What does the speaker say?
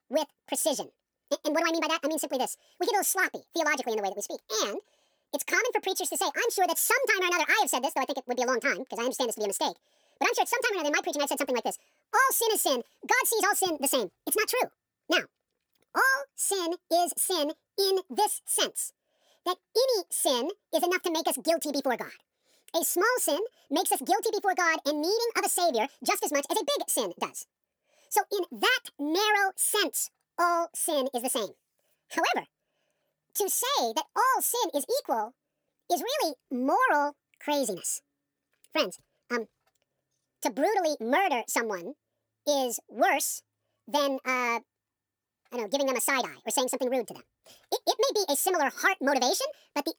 with precision. And, and what do I mean by that? I mean simply this. We get a little sloppy theologically in the way that we speak. And it's common for preachers to say, I'm sure that sometime or another, I have said this, though I think it would be a long time because I understand this to be a mistake, but I'm sure at some time or another in my preaching, I've said something like this All sin is sin. God sees all sin the same. It's not true. Now, all sin is sin in this sense that. Any sin is enough to make us guilty before God. A small sin makes us guilty before God and needing of a Savior just as much as a big sin does. So, in that narrow sense, all sin is the same. However, to say that all sin is equal is really moral. Craziness. Friends, um, to brutally murder someone is worse than, uh, I don't know, giving them a side eye or saying something rude to them. It, it may be a similar heart motivation, but the